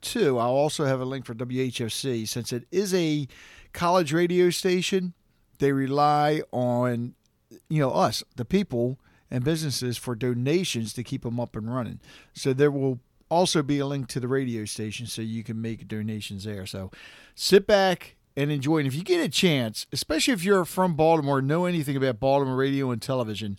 two, I'll also have a link for WHFC. since it is a college radio station, they rely on, you know us, the people, and businesses for donations to keep them up and running. So, there will also be a link to the radio station so you can make donations there. So, sit back and enjoy. And if you get a chance, especially if you're from Baltimore, know anything about Baltimore radio and television,